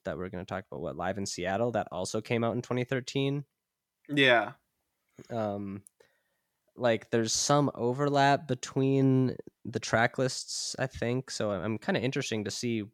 that we're gonna talk about, what, live in Seattle that also came out in twenty thirteen. Yeah. Um like there's some overlap between the track lists, I think. So I'm, I'm kinda interesting to see